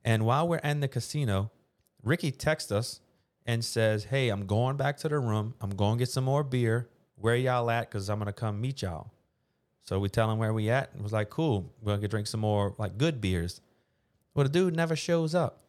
And while we're in the casino, Ricky texts us and says, Hey, I'm going back to the room. I'm going to get some more beer. Where y'all at? Because I'm going to come meet y'all. So we tell him where we at and was like, Cool. We're going to get drink some more like good beers. But well, the dude never shows up.